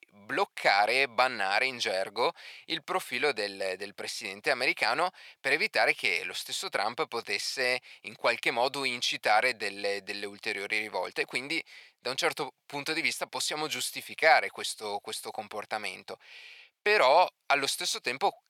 bloccare e bannare in gergo il profilo del, del presidente americano per evitare che lo stesso Trump potesse in qualche modo incitare delle, delle ulteriori rivolte. Quindi, da un certo punto di vista, possiamo giustificare questo, questo comportamento. Però allo stesso tempo